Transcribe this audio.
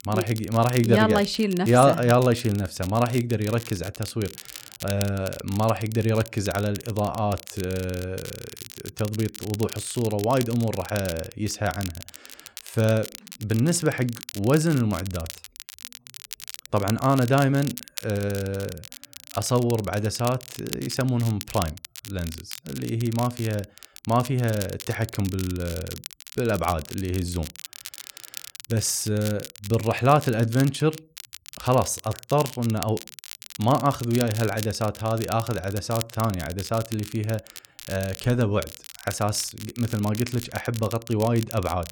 ما راح يق... ما راح يقدر يلا يشيل نفسه يلا يشيل نفسه ما راح يقدر يركز على التصوير ما راح يقدر يركز على الاضاءات تضبيط وضوح الصوره وايد امور راح يسهى عنها فبالنسبه حق وزن المعدات طبعا انا دائما اصور بعدسات يسمونهم برايم lenses اللي هي ما فيها ما فيها التحكم بالابعاد اللي هي الزوم بس بالرحلات الادفنتشر خلاص اضطر ان او ما اخذ وياي هالعدسات هذه اخذ عدسات ثانيه عدسات اللي فيها كذا بعد اساس مثل ما قلت لك احب اغطي وايد